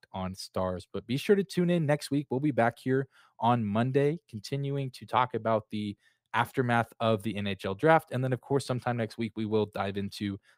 on stars but be sure to tune in next week we'll be back here on Monday continuing to talk about the aftermath of the NHL draft and then of course sometime next week we will dive into